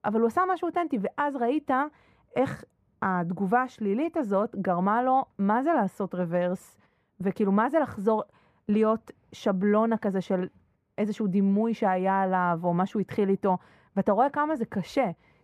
אבל הוא עשה משהו אותנטי. ואז ראית איך התגובה השלילית הזאת גרמה לו, מה זה לעשות רוורס, וכאילו, מה זה לחזור להיות שבלונה כזה של איזשהו דימוי שהיה עליו, או מה שהוא התחיל איתו, ואתה רואה כמה זה קשה.